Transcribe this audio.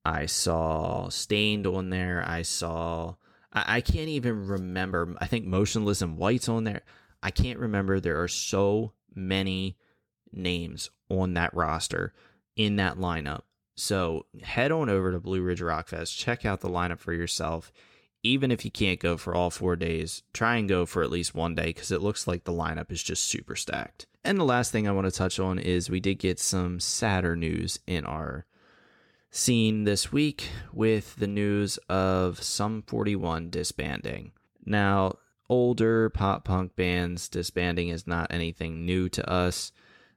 I saw Stained on there. I saw, I, I can't even remember. I think Motionless and White's on there. I can't remember. There are so many names on that roster in that lineup. So, head on over to Blue Ridge Rock Fest. Check out the lineup for yourself. Even if you can't go for all four days, try and go for at least one day because it looks like the lineup is just super stacked. And the last thing I want to touch on is we did get some sadder news in our scene this week with the news of Sum 41 disbanding. Now, older pop punk bands disbanding is not anything new to us.